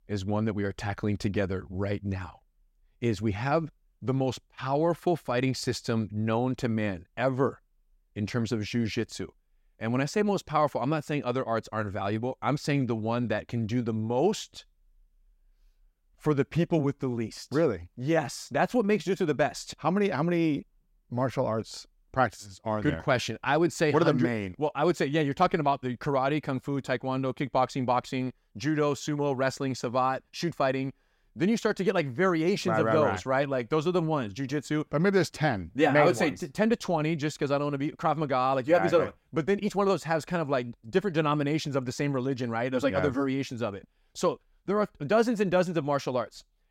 is one that we are tackling together right now. Is we have the most powerful fighting system known to man ever in terms of jiu-jitsu. And when I say most powerful, I'm not saying other arts aren't valuable. I'm saying the one that can do the most for the people with the least. Really? Yes. That's what makes jutsu the best. How many, how many martial arts practices are Good there? Good question. I would say What are hundred, the main? Well, I would say, yeah, you're talking about the karate, kung fu, taekwondo, kickboxing, boxing, judo, sumo, wrestling, savate, shoot fighting then you start to get like variations right, of right, those right. right like those are the ones jiu-jitsu but maybe there's 10 yeah i would ones. say t- 10 to 20 just because i don't want to be Krav Maga. like you have right, these other right. but then each one of those has kind of like different denominations of the same religion right there's like yes. other variations of it so there are dozens and dozens of martial arts